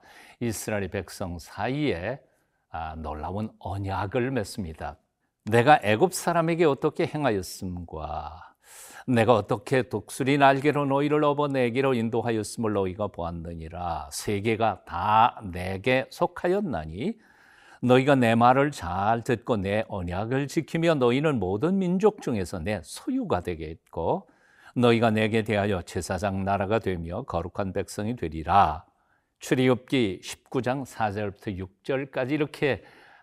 이스라엘 백성 사이에 놀라운 언약을 맺습니다. 내가 애굽 사람에게 어떻게 행하였음과. 내가 어떻게 독수리 날개로 너희를 업어 내기로 인도하였음을 너희가 보았느니라. 세계가 다내게 속하였나니 너희가 내 말을 잘 듣고 내 언약을 지키며 너희는 모든 민족 중에서 내 소유가 되겠고 너희가 내게 대하여 제사장 나라가 되며 거룩한 백성이 되리라. 출애굽기 19장 4절부터 6절까지 이렇게